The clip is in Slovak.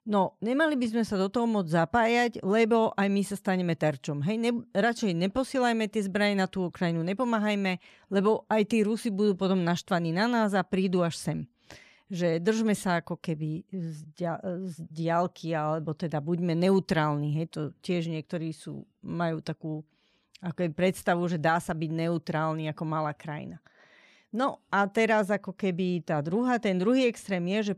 no nemali by sme sa do toho môcť zapájať, lebo aj my sa staneme terčom. Hej, ne, radšej neposielajme tie zbraj na tú Ukrajinu, nepomáhajme, lebo aj tí Rusi budú potom naštvaní na nás a prídu až sem že držme sa ako keby z diaľky, alebo teda buďme neutrálni. Hej, to tiež niektorí sú, majú takú ako je predstavu, že dá sa byť neutrálny ako malá krajina. No a teraz ako keby tá druhá, ten druhý extrém je, že